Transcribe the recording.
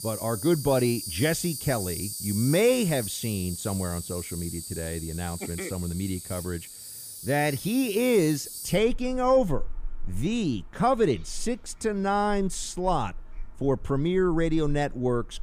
but our good buddy jesse kelly you may have seen somewhere on social media today the announcement some of the media coverage that he is taking over the coveted six to nine slot for premier radio networks